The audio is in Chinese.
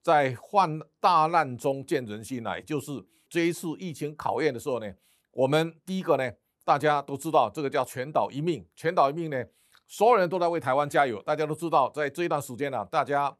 在患大难中见人心呐、啊，也就是追次疫情考验的时候呢，我们第一个呢，大家都知道这个叫全岛一命，全岛一命呢，所有人都在为台湾加油。大家都知道，在这一段时间呢、啊，大家